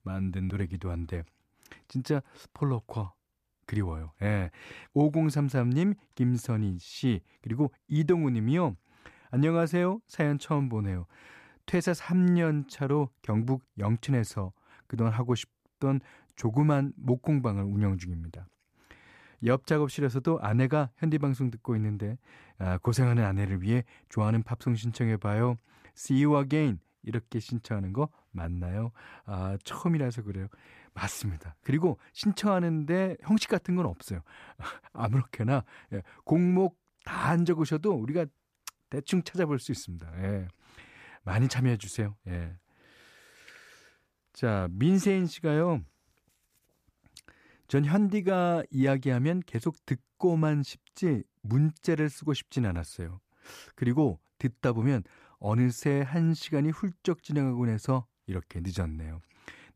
만든 노래이기도 한데. 진짜 폴로커 그리워요 예. 5033님 김선희씨 그리고 이동우님이요 안녕하세요 사연 처음 보네요 퇴사 3년 차로 경북 영천에서 그동안 하고 싶던 조그만 목공방을 운영 중입니다 옆 작업실에서도 아내가 현디방송 듣고 있는데 고생하는 아내를 위해 좋아하는 팝송 신청해봐요 See you again 이렇게 신청하는 거 맞나요? 아, 처음이라서 그래요. 맞습니다. 그리고 신청하는데 형식 같은 건 없어요. 아무렇게나 공목다안 적으셔도 우리가 대충 찾아볼 수 있습니다. 예. 많이 참여해 주세요. 예. 자, 민세인 씨가요. 전 현디가 이야기하면 계속 듣고만 싶지 문제를 쓰고 싶진 않았어요. 그리고 듣다 보면. 어느새 한 시간이 훌쩍 지나가곤 해서 이렇게 늦었네요.